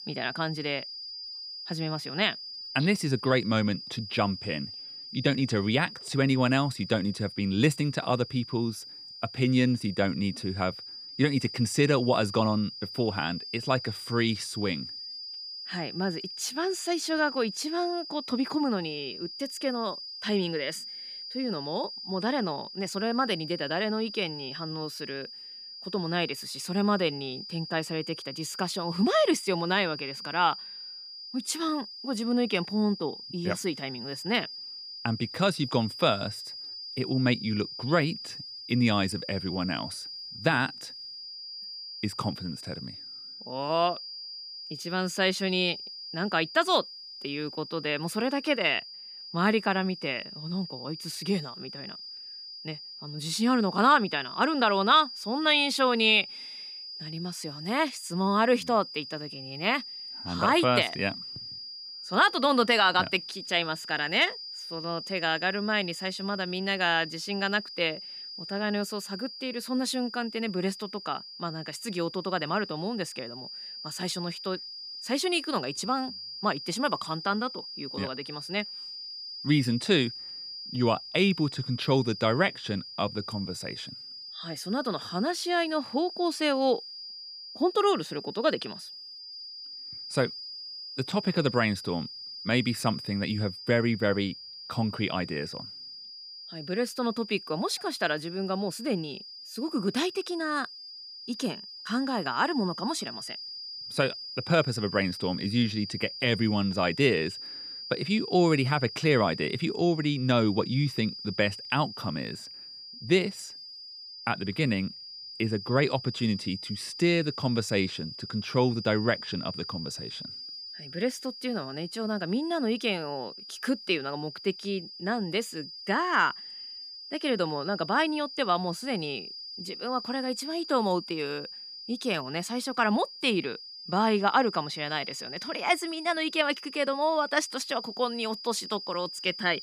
みたいな感じで始めますよね? And this is a great moment to jump in. You don't need to react to anyone else. You don't need to have been listening to other people's opinions. You don't need to have, you don't need to consider what has gone on beforehand. It's like a free swing. 一番ご自分の意見をポーンと言いやすいタイミングですね。あ、yeah. 一番最初に何か言ったぞっていうことでもうそれだけで周りから見てなんかあいつすげえなみたいなねあの自信あるのかなみたいなあるんだろうなそんな印象になりますよね質問ある人って言った時にね。Mm-hmm. はい、yeah. その後どんどん手が上がってきちゃいますからね。その手が上がる前に最初まだみんなが自信がなくて、お互いの様子を探っている。そんな瞬間ってね。ブレストとかまあ、なんか質疑応答とかでもあると思うんですけれどもまあ、最初の人最初に行くのが一番。まあ言ってしまえば簡単だということができますね。はい、その後の話し合いの方向性をコントロールすることができます。So, the topic of the brainstorm may be something that you have very, very concrete ideas on. So, the purpose of a brainstorm is usually to get everyone's ideas. But if you already have a clear idea, if you already know what you think the best outcome is, this at the beginning. ブレストっていうのはね一応なんかみんなの意見を聞くっていうのが目的なんですがだけれどもなんか場合によってはもうすでに自分はこれが一番いいと思うっていう意見をね最初から持っている場合があるかもしれないですよねとりあえずみんなの意見は聞くけども私としてはここに落としどころをつけたい